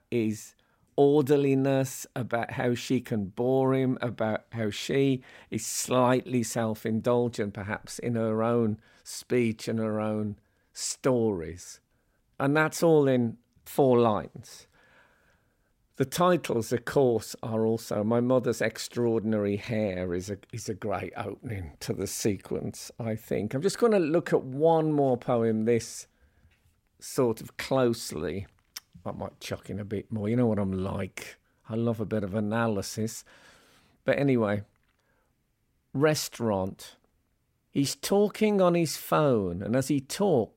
his orderliness, about how she can bore him, about how she is slightly self indulgent, perhaps in her own speech and her own stories. And that's all in four lines. The titles, of course, are also My Mother's Extraordinary Hair is a is a great opening to the sequence, I think. I'm just gonna look at one more poem this sort of closely. I might chuck in a bit more. You know what I'm like. I love a bit of analysis. But anyway, Restaurant. He's talking on his phone, and as he